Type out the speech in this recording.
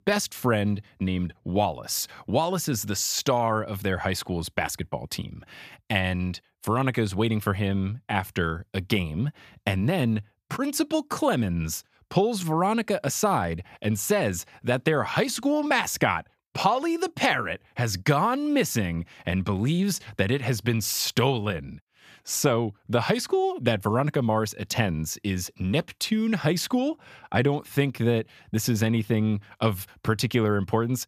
best friend named wallace wallace is the star of their high school's basketball team and veronica is waiting for him after a game and then principal clemens Pulls Veronica aside and says that their high school mascot, Polly the Parrot, has gone missing and believes that it has been stolen. So, the high school that Veronica Mars attends is Neptune High School. I don't think that this is anything of particular importance.